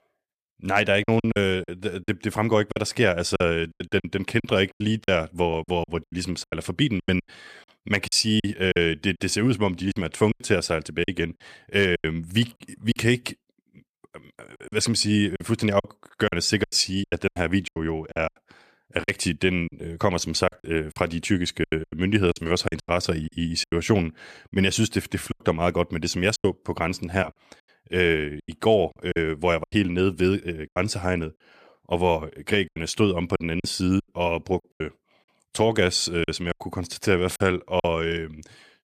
Nej, der er ikke nogen, øh, det, det, fremgår ikke, hvad der sker. Altså, det, den, den kendrer ikke lige der, hvor, hvor, hvor de ligesom sejler forbi den. Men man kan sige, øh, det, det, ser ud som om, de ligesom er tvunget til at sejle tilbage igen. Øh, vi, vi kan ikke hvad skal man sige? Fuldstændig afgørende sikkert sige, at den her video jo er, er rigtig. Den kommer som sagt fra de tyrkiske myndigheder, som jo også har interesser i, i situationen. Men jeg synes, det, det flugter meget godt med det, som jeg så på grænsen her øh, i går, øh, hvor jeg var helt nede ved øh, grænsehegnet, og hvor grækerne stod om på den anden side og brugte torgas, øh, som jeg jo kunne konstatere i hvert fald, og